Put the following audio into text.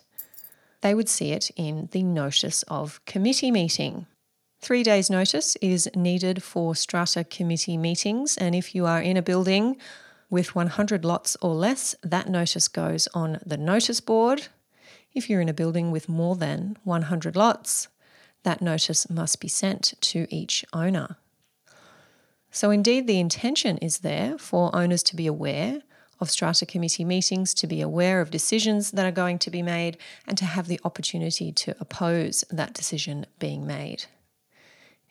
They would see it in the notice of committee meeting. Three days' notice is needed for strata committee meetings, and if you are in a building with 100 lots or less, that notice goes on the notice board. If you're in a building with more than 100 lots, that notice must be sent to each owner. So, indeed, the intention is there for owners to be aware. Of strata committee meetings to be aware of decisions that are going to be made and to have the opportunity to oppose that decision being made.